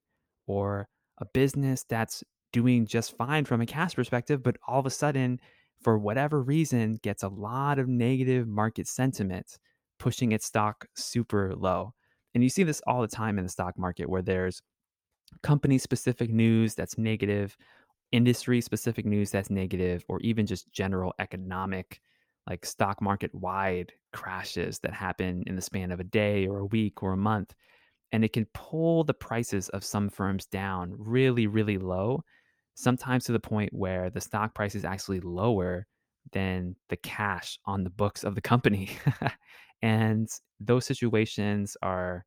or a business that's doing just fine from a cash perspective, but all of a sudden, for whatever reason gets a lot of negative market sentiment pushing its stock super low. And you see this all the time in the stock market where there's company specific news that's negative, industry specific news that's negative or even just general economic like stock market wide crashes that happen in the span of a day or a week or a month and it can pull the prices of some firms down really really low. Sometimes to the point where the stock price is actually lower than the cash on the books of the company, and those situations are